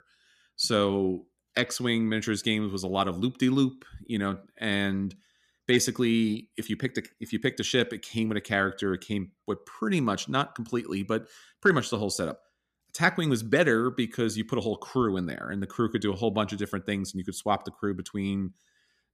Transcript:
So X Wing Miniatures Games was a lot of loop de loop, you know, and. Basically, if you picked a if you picked a ship, it came with a character, it came with pretty much not completely, but pretty much the whole setup. Attack wing was better because you put a whole crew in there and the crew could do a whole bunch of different things and you could swap the crew between